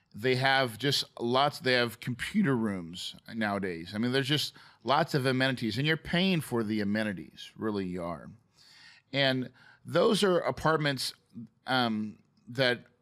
they have just lots, they have computer rooms nowadays. I mean, there's just lots of amenities. And you're paying for the amenities, really, you are. And those are apartments um, that